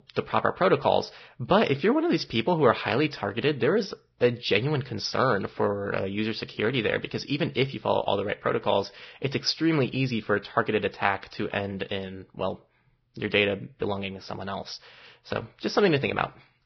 the proper protocols. but if you're one of these people who are highly targeted, there is a genuine concern for uh, user security there, because even if you follow all the right protocols, it's extremely easy for a targeted attack to end in, well, your data belonging to someone else. so just something to think about.